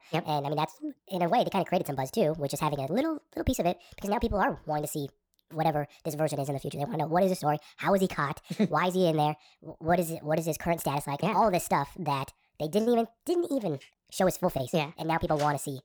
yep. and I mean that's in a way they kind of created some buzz too, which is having a little little piece of it. Because now people are wanting to see whatever this version is in the future. They want to know what is the story, how was he caught, why is he in there, what is it, what is his current status like, yeah. all this stuff that they didn't even didn't even show his full face yeah and now people want to see